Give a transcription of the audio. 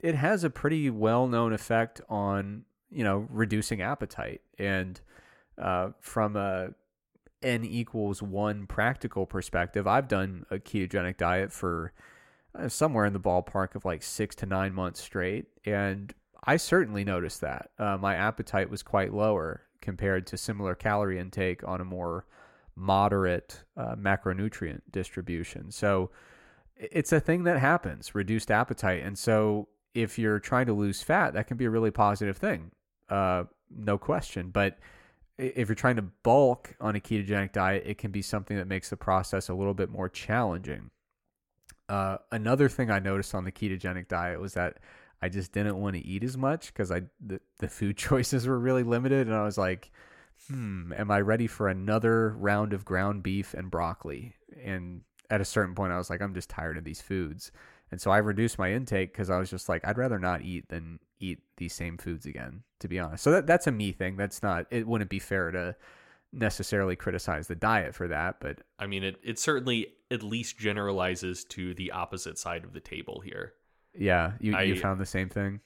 it has a pretty well known effect on you know reducing appetite. And uh, from a n equals one practical perspective, I've done a ketogenic diet for. Somewhere in the ballpark of like six to nine months straight. And I certainly noticed that uh, my appetite was quite lower compared to similar calorie intake on a more moderate uh, macronutrient distribution. So it's a thing that happens reduced appetite. And so if you're trying to lose fat, that can be a really positive thing, uh, no question. But if you're trying to bulk on a ketogenic diet, it can be something that makes the process a little bit more challenging. Uh, another thing I noticed on the ketogenic diet was that I just didn't want to eat as much because the, the food choices were really limited. And I was like, hmm, am I ready for another round of ground beef and broccoli? And at a certain point, I was like, I'm just tired of these foods. And so I reduced my intake because I was just like, I'd rather not eat than eat these same foods again, to be honest. So that that's a me thing. That's not, it wouldn't be fair to necessarily criticize the diet for that. But I mean, it, it certainly. At least generalizes to the opposite side of the table here. Yeah, you, I, you found the same thing.